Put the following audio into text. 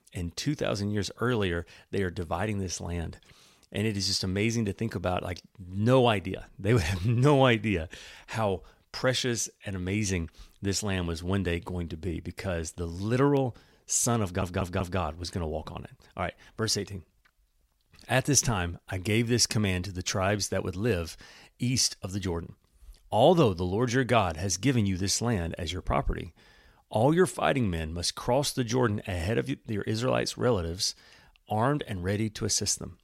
And 2,000 years earlier, they are dividing this land. And it is just amazing to think about, like, no idea. They would have no idea how precious and amazing this land was one day going to be because the literal Son of God was going to walk on it. All right, verse 18. At this time, I gave this command to the tribes that would live east of the Jordan. Although the Lord your God has given you this land as your property, all your fighting men must cross the Jordan ahead of your Israelites' relatives, armed and ready to assist them.